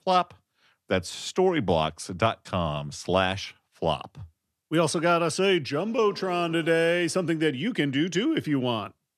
That's storyblocks.com slash flop. We also got us a Jumbotron today, something that you can do too if you want.